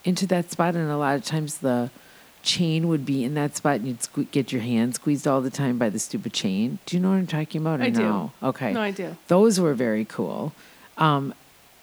into that spot. And a lot of times the chain would be in that spot and you'd sque- get your hands squeezed all the time by the stupid chain. Do you know what I'm talking about? I know. Okay. No, I do. Those were very cool. Um,